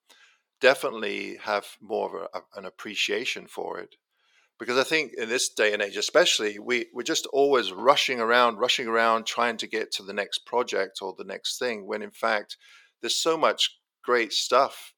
definitely have more of a, a, an appreciation for it? Because I think in this day and age, especially we we're just always rushing around, rushing around, trying to get to the next project or the next thing. When in fact, there's so much great stuff